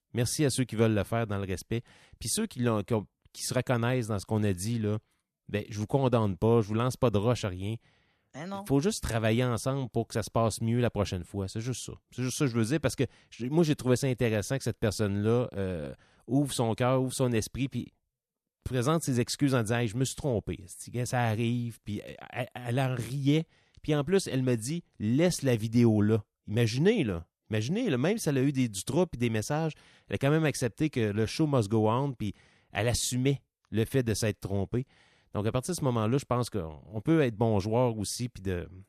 Merci à ceux qui veulent le faire dans le respect. Puis ceux qui, l'ont, qui, ont, qui se reconnaissent dans ce qu'on a dit, là, Ben je vous condamne pas, je vous lance pas de roche à rien. Il ben faut juste travailler ensemble pour que ça se passe mieux la prochaine fois. C'est juste ça. C'est juste ça que je veux dire, parce que moi, j'ai trouvé ça intéressant que cette personne-là euh, ouvre son cœur, ouvre son esprit, puis présente ses excuses en disant hey, Je me suis trompé ça arrive, puis elle, elle en riait. Puis en plus, elle me dit Laisse la vidéo là. Imaginez là, imaginez là, même ça si l'a eu des, du trop et des messages, elle a quand même accepté que le show must go on puis elle assumait le fait de s'être trompée. Donc à partir de ce moment-là, je pense qu'on peut être bon joueur aussi puis de